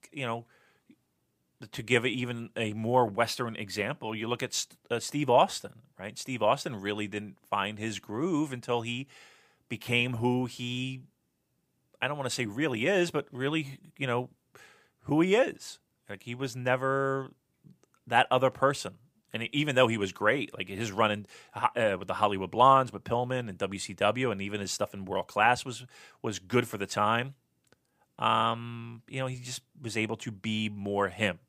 you know. To give even a more Western example, you look at St- uh, Steve Austin, right? Steve Austin really didn't find his groove until he became who he—I don't want to say really is, but really, you know, who he is. Like he was never that other person. And even though he was great, like his running uh, with the Hollywood Blondes with Pillman and WCW, and even his stuff in World Class was was good for the time. Um, you know, he just was able to be more him.